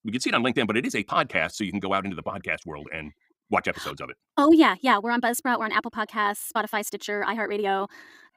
we can see it on linkedin but it is a podcast so you can go out into the podcast world and watch episodes of it oh yeah yeah we're on buzzsprout we're on apple podcasts spotify stitcher iheartradio